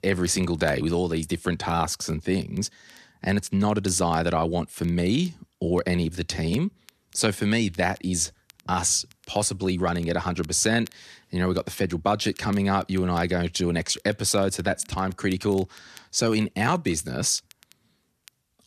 every single day with all these different tasks and things. And it's not a desire that I want for me or any of the team. So for me, that is. Us possibly running at 100%. You know, we've got the federal budget coming up. You and I are going to do an extra episode. So that's time critical. So, in our business,